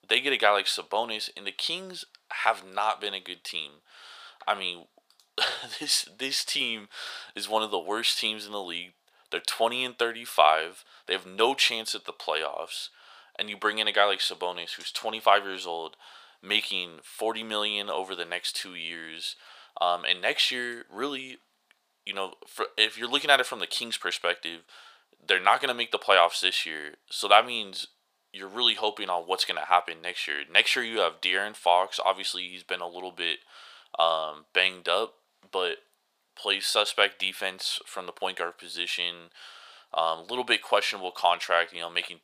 they get a guy like Sabonis and the Kings have not been a good team. I mean, this this team is one of the worst teams in the league. They're 20 and 35. They have no chance at the playoffs. And you bring in a guy like Sabonis, who's 25 years old, making $40 million over the next two years. Um, and next year, really, you know, for, if you're looking at it from the Kings perspective, they're not going to make the playoffs this year. So that means you're really hoping on what's going to happen next year. Next year, you have De'Aaron Fox. Obviously, he's been a little bit um, banged up, but. Play suspect defense from the point guard position, a um, little bit questionable contract, you know, making